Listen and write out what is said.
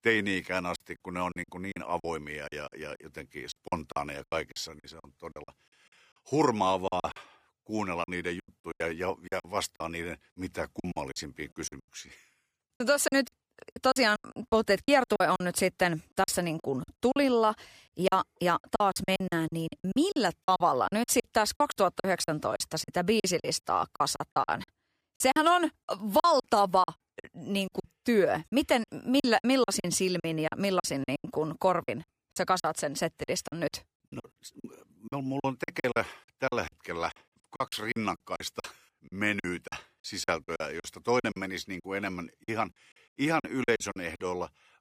teini asti, kun ne on niin, kuin niin avoimia ja, ja jotenkin spontaaneja kaikessa, niin se on todella hurmaavaa kuunnella niiden juttuja ja, ja vastaa niiden mitä kummallisimpia kysymyksiä. No tuossa nyt tosiaan puhutte, että on nyt sitten tässä niin kun tulilla ja, ja, taas mennään, niin millä tavalla nyt sitten tässä 2019 sitä biisilistaa kasataan? Sehän on valtava niin työ. millaisin silmin ja millaisin niin korvin sä kasat sen settilistan nyt? No, mulla on tekeillä tällä hetkellä kaksi rinnakkaista menyytä sisältöä, josta toinen menisi niin enemmän ihan, ihan yleisön ehdolla